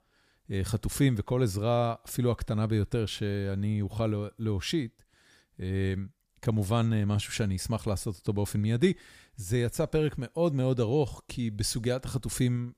וכל עזרה, אפילו הקטנה ביותר שאני אוכל להושיט, כמובן משהו שאני אשמח לעשות אותו באופן מיידי. זה יצא פרק מאוד מאוד ארוך, כי בסוגיית החטופים